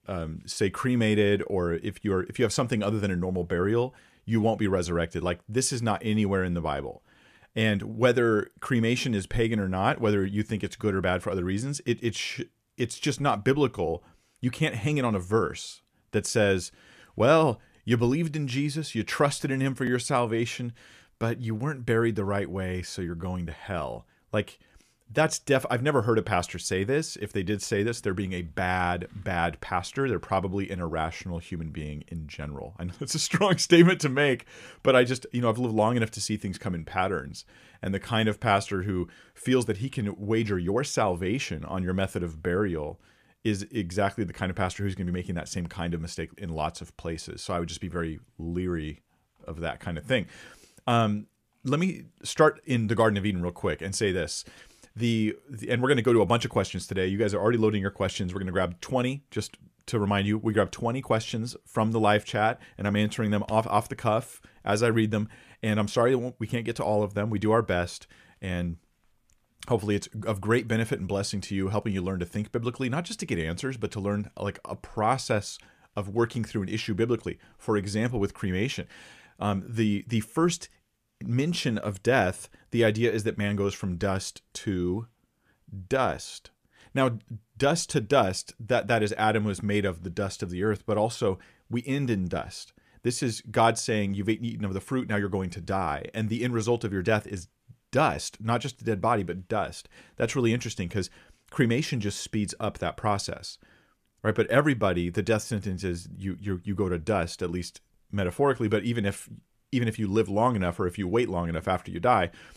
say cremated or if you are, if you have something other than a normal burial, you won't be resurrected. Like this is not anywhere in the Bible. And whether cremation is pagan or not, whether you think it's good or bad for other reasons, it', it sh- it's just not biblical. You can't hang it on a verse that says, "Well, you believed in Jesus, you trusted in Him for your salvation, but you weren't buried the right way, so you're going to hell." Like that's deaf. I've never heard a pastor say this. If they did say this, they're being a bad, bad pastor. They're probably an irrational human being in general. I know that's a strong statement to make, but I just you know I've lived long enough to see things come in patterns. And the kind of pastor who feels that he can wager your salvation on your method of burial. Is exactly the kind of pastor who's going to be making that same kind of mistake in lots of places So I would just be very leery of that kind of thing um Let me start in the garden of eden real quick and say this the, the and we're going to go to a bunch of questions today. You guys are already loading your questions We're going to grab 20 just to remind you we grab 20 questions from the live chat and i'm answering them off off the cuff As I read them and i'm sorry, we can't get to all of them. We do our best and Hopefully, it's of great benefit and blessing to you, helping you learn to think biblically—not just to get answers, but to learn like a process of working through an issue biblically. For example, with cremation, um, the the first mention of death, the idea is that man goes from dust to dust. Now, dust to dust—that—that that is Adam was made of the dust of the earth, but also we end in dust. This is God saying, "You've eaten of the fruit; now you're going to die," and the end result of your death is dust not just the dead body but dust that's really interesting cuz cremation just speeds up that process right but everybody the death sentence is you you you go to dust at least metaphorically but even if even if you live long enough or if you wait long enough after you die